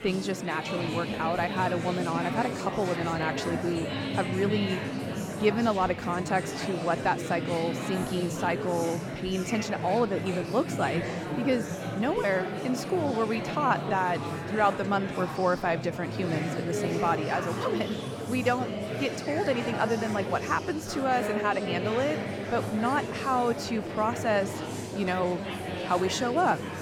things just naturally work out. I had a woman on, I've had a couple women on actually, who have really given a lot of context to what that cycle, sinking cycle, pain, tension, all of it even looks like. Because nowhere in school were we taught that throughout the month we're four or five different humans in the same body as a woman. We don't get told anything other than like what happens to us and how to handle it, but not how to process, you know, how we show up,